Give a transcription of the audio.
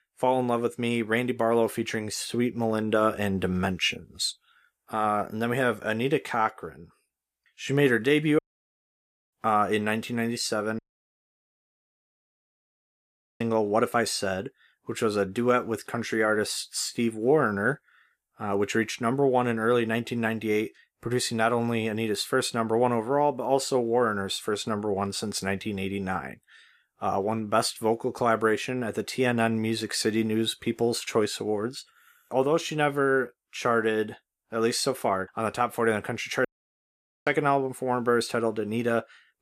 Fall in Love with Me, Randy Barlow featuring Sweet Melinda, and Dimensions. Uh, and then we have Anita Cochran. She made her debut 1997 single "What If I Said," which was a duet with country artist Steve Wariner, uh, which reached number one in early 1998, producing not only Anita's first number one overall, but also Wariner's first number one since 1989. Uh, won Best Vocal Collaboration at the TNN Music City News People's Choice Awards, although she never charted. At least so far, on the top forty on country charts. second album for Warren Bros. titled Anita,